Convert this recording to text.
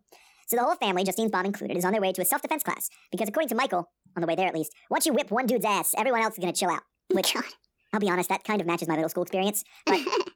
So the whole family, Justine's bomb included, is on their way to a self defense class because, according to Michael, on the way there at least, once you whip one dude's ass, everyone else is going to chill out. Which God. I'll be honest, that kind of matches my middle school experience. But